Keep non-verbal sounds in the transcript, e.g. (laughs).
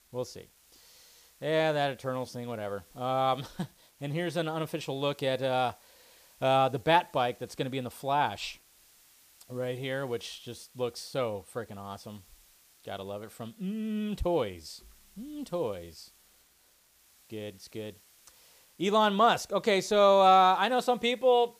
We'll see. Yeah, that Eternals thing, whatever. Um, (laughs) and here's an unofficial look at uh, uh, the bat bike that's going to be in the Flash right here, which just looks so freaking awesome gotta love it from mm toys mm toys good it's good elon musk okay so uh i know some people